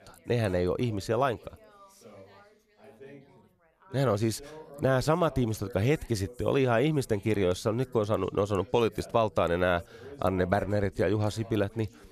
Nehän ei ole ihmisiä lainkaan. Nehän on siis nämä samat ihmiset, jotka hetki sitten oli ihan ihmisten kirjoissa, nyt kun on saanut poliittista valtaa ja niin nämä Anne Bernerit ja Juha Sipilät,